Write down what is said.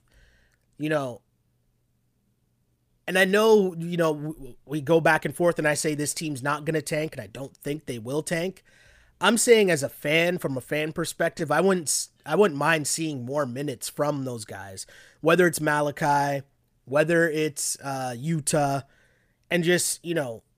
you know and I know you know we go back and forth and I say this team's not gonna tank and I don't think they will tank I'm saying as a fan from a fan perspective I wouldn't I wouldn't mind seeing more minutes from those guys whether it's Malachi whether it's uh Utah and just you know